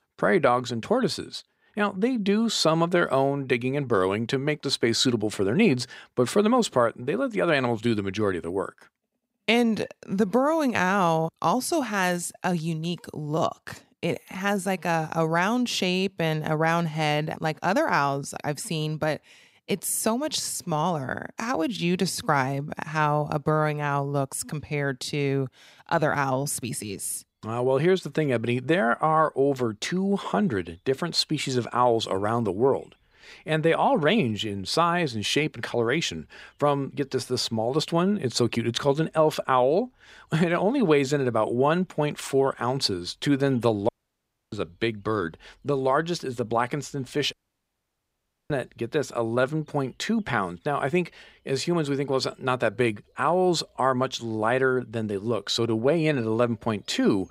prairie dogs, and tortoises. Now, they do some of their own digging and burrowing to make the space suitable for their needs, but for the most part, they let the other animals do the majority of the work. And the burrowing owl also has a unique look. It has like a, a round shape and a round head, like other owls I've seen, but it's so much smaller. How would you describe how a burrowing owl looks compared to other owl species? Uh, well, here's the thing, Ebony. There are over 200 different species of owls around the world. And they all range in size and shape and coloration. From, get this, the smallest one. It's so cute. It's called an elf owl. It only weighs in at about 1.4 ounces, to then the largest, is a big bird, the largest is the Blackenston fish at, get this, 11.2 pounds. Now, I think as humans, we think, well, it's not that big. Owls are much lighter than they look. So to weigh in at